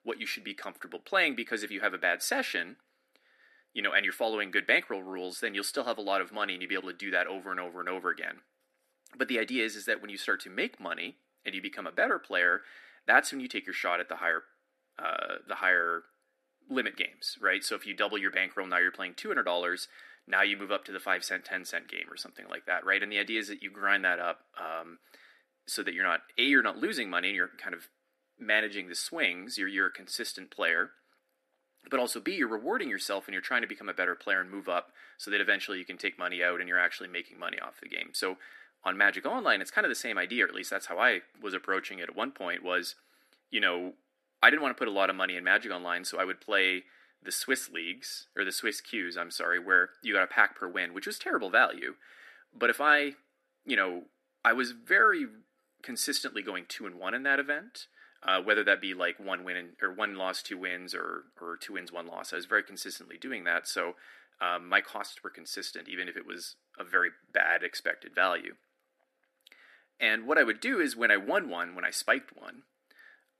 what you should be comfortable playing because if you have a bad session you know and you're following good bankroll rules then you'll still have a lot of money and you'll be able to do that over and over and over again but the idea is, is that when you start to make money and you become a better player that's when you take your shot at the higher uh, the higher limit games right so if you double your bankroll now you're playing $200 now you move up to the five cent, ten cent game or something like that, right? And the idea is that you grind that up um, so that you're not, A, you're not losing money and you're kind of managing the swings. You're you're a consistent player. But also B, you're rewarding yourself and you're trying to become a better player and move up so that eventually you can take money out and you're actually making money off the game. So on Magic Online, it's kind of the same idea, or at least that's how I was approaching it at one point: was, you know, I didn't want to put a lot of money in Magic Online, so I would play. The Swiss leagues or the Swiss queues, I'm sorry, where you got a pack per win, which was terrible value. But if I, you know, I was very consistently going two and one in that event, uh, whether that be like one win in, or one loss, two wins, or, or two wins, one loss, I was very consistently doing that. So um, my costs were consistent, even if it was a very bad expected value. And what I would do is when I won one, when I spiked one,